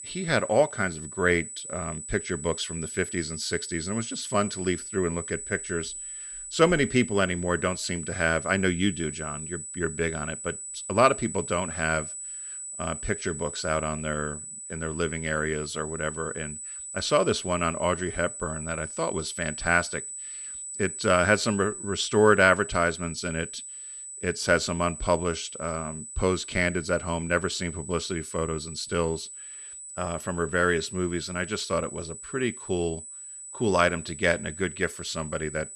he had all kinds of great um, picture books from the '50s and '60s, and it was just fun to leaf through and look at pictures. So many people anymore don't seem to have. I know you do, John. You're you're big on it, but a lot of people don't have uh, picture books out on their in their living areas or whatever, and I saw this one on Audrey Hepburn that I thought was fantastic. It uh, has some re- restored advertisements in it. It's had some unpublished um, posed candid's at home, never seen publicity photos and stills uh, from her various movies, and I just thought it was a pretty cool, cool item to get and a good gift for somebody that